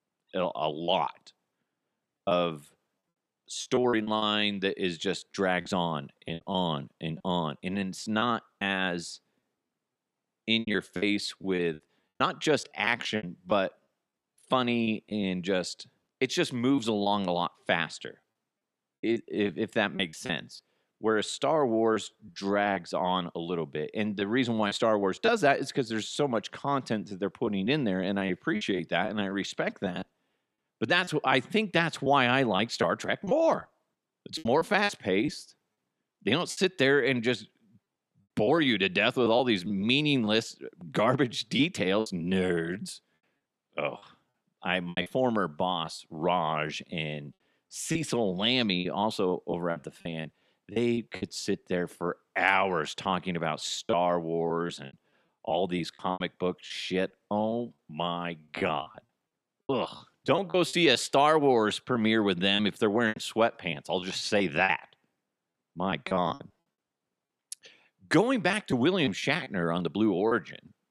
a lot of storyline that is just drags on and on and on. And it's not as in your face with not just action, but funny and just, it just moves along a lot faster, if, if that makes sense. Whereas Star Wars drags on a little bit. And the reason why Star Wars does that is because there's so much content that they're putting in there. And I appreciate that and I respect that. But that's I think that's why I like Star Trek more. It's more fast paced. They don't sit there and just bore you to death with all these meaningless garbage details. Nerds, oh, I, my former boss Raj and Cecil Lammy also over at the fan they could sit there for hours talking about Star Wars and all these comic book shit. Oh my god, ugh. Don't go see a Star Wars premiere with them if they're wearing sweatpants. I'll just say that. My god. Going back to William Shatner on The Blue Origin